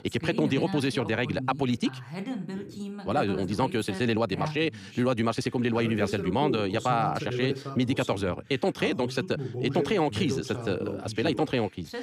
et qui prétendait reposer sur des règles apolitiques. Euh, voilà, en disant que c'est, c'est les lois des marchés, les lois du marché, c'est comme les lois universelles du monde. Il n'y a pas à chercher midi 14 heures. Est entré donc cette est en crise cet aspect-là est entré en crise.